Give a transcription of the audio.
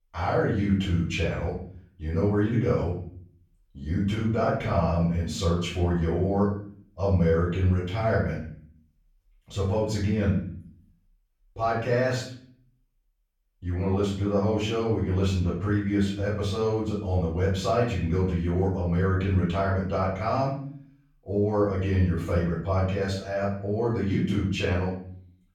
our YouTube channel. You know where you to go youtube.com and search for your American Retirement. So folks again Podcast. You want to listen to the whole show? We can listen to previous episodes on the website. You can go to youramericanretirement.com or again, your favorite podcast app or the YouTube channel.